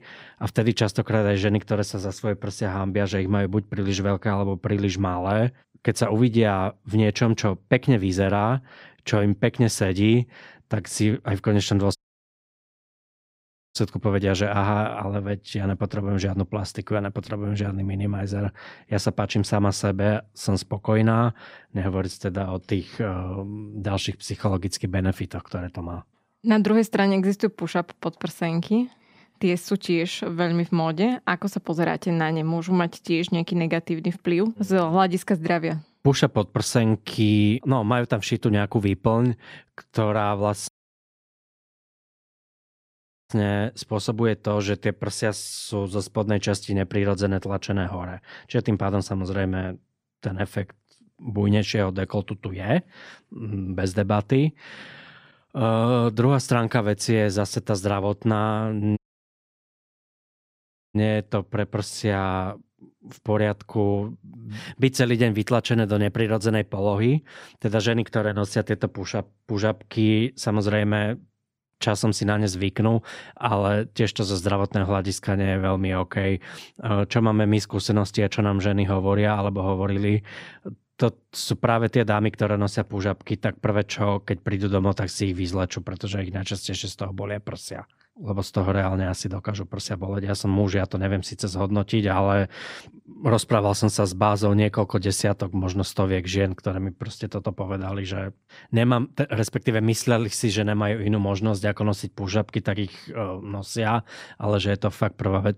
a vtedy častokrát aj ženy, ktoré sa za svoje prsia hámbia, že ich majú buď príliš veľké alebo príliš malé. Keď sa uvidia v niečom, čo pekne vyzerá, čo im pekne sedí tak si aj v konečnom dôsledku povedia, že aha, ale veď ja nepotrebujem žiadnu plastiku, ja nepotrebujem žiadny minimizer. Ja sa páčim sama sebe, som spokojná, nehovorím teda o tých um, ďalších psychologických benefitoch, ktoré to má. Na druhej strane existujú push-up podprsenky, tie sú tiež veľmi v móde. Ako sa pozeráte na ne, môžu mať tiež nejaký negatívny vplyv z hľadiska zdravia? Púša podprsenky, no majú tam všitu nejakú výplň, ktorá vlastne spôsobuje to, že tie prsia sú zo spodnej časti neprirodzené tlačené hore. Čiže tým pádom samozrejme ten efekt bujnejšieho dekoltu tu je, bez debaty. Uh, druhá stránka veci je zase tá zdravotná, nie je to pre prsia v poriadku byť celý deň vytlačené do neprirodzenej polohy. Teda ženy, ktoré nosia tieto púša, púžabky, samozrejme časom si na ne zvyknú, ale tiež to zo zdravotného hľadiska nie je veľmi ok. Čo máme my skúsenosti a čo nám ženy hovoria alebo hovorili, to sú práve tie dámy, ktoré nosia púžabky, tak prvé čo, keď prídu domov, tak si ich vyzlaču, pretože ich najčastejšie z toho bolia prsia lebo z toho reálne asi dokážu prsia boleť. Ja som muž, ja to neviem síce zhodnotiť, ale rozprával som sa s bázou niekoľko desiatok, možno stoviek žien, ktoré mi proste toto povedali, že nemám, respektíve mysleli si, že nemajú inú možnosť, ako nosiť púžabky, tak ich nosia, ale že je to fakt prvá